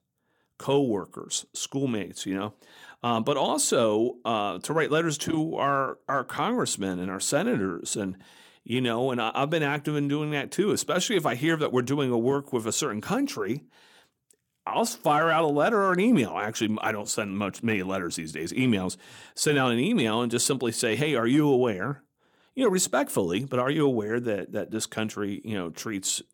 co-workers, schoolmates, you know, uh, but also uh, to write letters to our our congressmen and our senators and you know, and I've been active in doing that too. Especially if I hear that we're doing a work with a certain country, I'll fire out a letter or an email. Actually, I don't send much many letters these days. Emails, send out an email and just simply say, "Hey, are you aware?" You know, respectfully, but are you aware that that this country you know treats